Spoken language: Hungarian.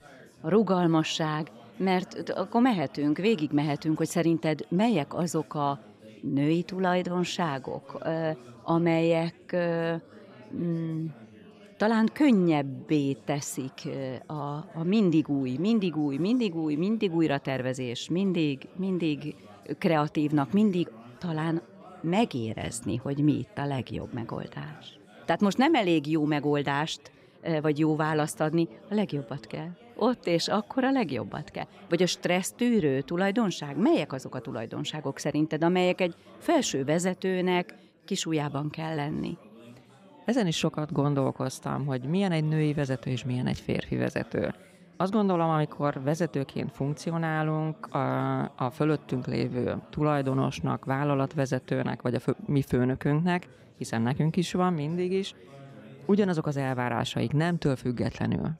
a rugalmasság, mert akkor mehetünk, végig mehetünk, hogy szerinted melyek azok a női tulajdonságok, amelyek mm, talán könnyebbé teszik a, a mindig új, mindig új, mindig új, mindig újra tervezés, mindig, mindig kreatívnak, mindig talán megérezni, hogy mi itt a legjobb megoldás. Tehát most nem elég jó megoldást, vagy jó választ adni, a legjobbat kell. Ott és akkor a legjobbat kell. Vagy a stressztűrő tulajdonság. Melyek azok a tulajdonságok szerinted, amelyek egy felső vezetőnek kisújában kell lenni? Ezen is sokat gondolkoztam, hogy milyen egy női vezető és milyen egy férfi vezető. Azt gondolom, amikor vezetőként funkcionálunk, a, a fölöttünk lévő tulajdonosnak, vállalatvezetőnek, vagy a mi főnökünknek, hiszen nekünk is van mindig is, Ugyanazok az elvárásaik, nem től függetlenül.